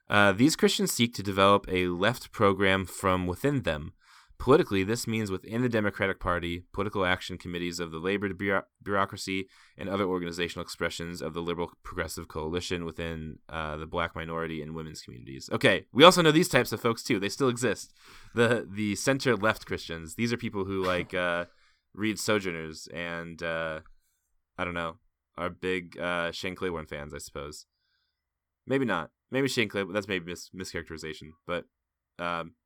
these Christians seek to develop a left program from within them. Politically, this means within the Democratic Party, political action committees of the labor bureaucracy, and other organizational expressions of the liberal progressive coalition within uh, the Black minority and women's communities. Okay, we also know these types of folks too. They still exist. The the center left Christians. These are people who like uh, read Sojourners, and uh, I don't know, are big uh Shane Claiborne fans, I suppose. Maybe not. Maybe Shane Claiborne. That's maybe mis- mischaracterization, but. Um,